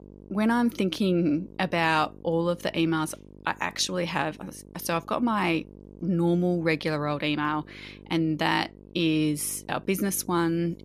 when I'm thinking about all of the emails I actually have, so I've got my normal regular old email and that is our business one